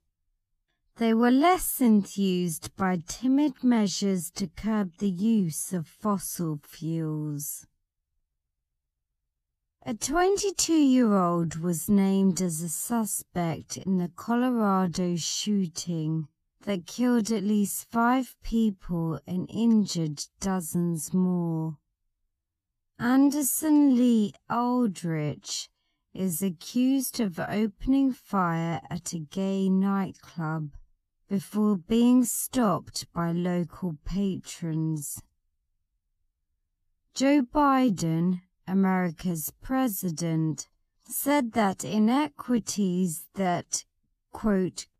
They were less enthused by timid measures to curb the use of fossil fuels. A 22 year old was named as a suspect in the Colorado shooting that killed at least five people and injured dozens more. Anderson Lee Aldrich is accused of opening fire at a gay nightclub before being stopped by local patrons. Joe Biden, America's president, said that inequities that quote